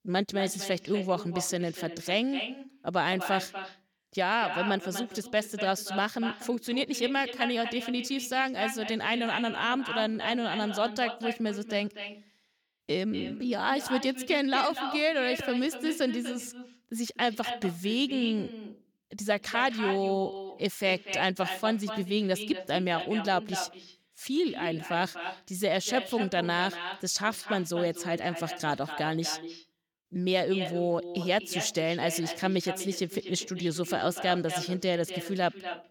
manchmal ist es vielleicht irgendwo auch ein bisschen ein Verdrängen, aber einfach. Ja, wenn man versucht, das Beste draus zu machen, funktioniert nicht immer, kann ich auch definitiv sagen. Also den einen oder anderen Abend oder den einen oder anderen Sonntag, wo ich mir so denke, ähm, ja, ich würde jetzt gerne laufen gehen oder ich vermisse es und dieses sich einfach bewegen, dieser Cardio-Effekt einfach von sich bewegen, das gibt einem ja auch unglaublich viel einfach. Diese Erschöpfung danach, das schafft man so jetzt halt einfach gerade auch gar nicht mehr irgendwo herzustellen. Also ich kann mich jetzt nicht im Fitnessstudio so verausgaben, dass ich hinterher das Gefühl habe,